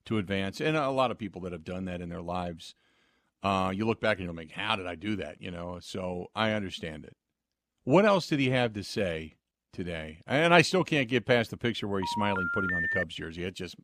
to advance. And a lot of people that have done that in their lives, uh, you look back and you will like, "How did I do that?" You know. So I understand it. What else did he have to say today? And I still can't get past the picture where he's smiling, putting on the Cubs jersey. It just